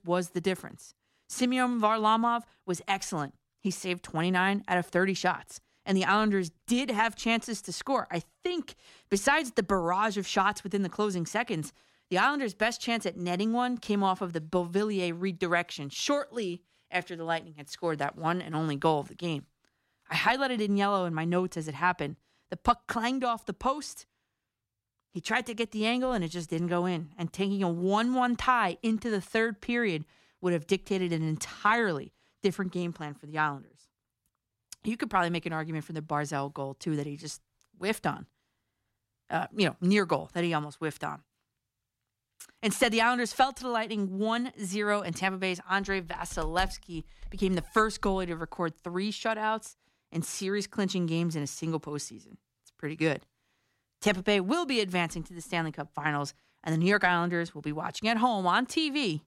was the difference. Simeon Varlamov was excellent. He saved 29 out of 30 shots, and the Islanders did have chances to score. I think besides the barrage of shots within the closing seconds, the Islanders' best chance at netting one came off of the Bovillier redirection shortly after the Lightning had scored that one and only goal of the game. I highlighted it in yellow in my notes as it happened. The puck clanged off the post. He tried to get the angle and it just didn't go in. And taking a 1 1 tie into the third period would have dictated an entirely different game plan for the Islanders. You could probably make an argument for the Barzell goal, too, that he just whiffed on. Uh, you know, near goal that he almost whiffed on. Instead, the Islanders fell to the Lightning 1 0, and Tampa Bay's Andre Vasilevsky became the first goalie to record three shutouts and series clinching games in a single postseason. It's pretty good. Tampa Bay will be advancing to the Stanley Cup finals, and the New York Islanders will be watching at home on TV